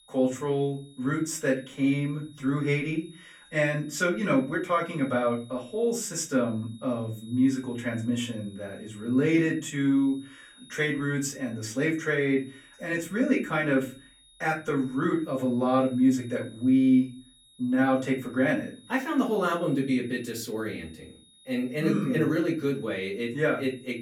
cultural roots that came through Haiti. And so, you know, we're talking about a whole system of musical transmission that is related to trade routes and the slave trade. And it's really kind of at the root of a lot of music that we now take for granted. I found the whole album to be a bit disorienting and in a, mm. in a really good way. It, yeah. it, it